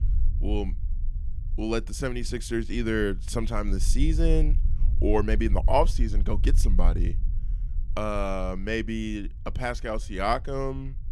we we'll, we we'll let the 76ers either sometime this season or maybe in the offseason go get somebody uh maybe a Pascal Siakam